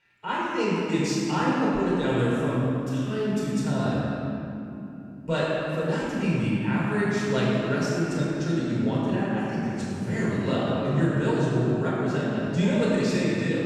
I think it's, I will put it down there from time to time. But for that to be the average, like, resting temperature that you want it at, I think that's very low. And your bills will represent that. Do you know what they say to do?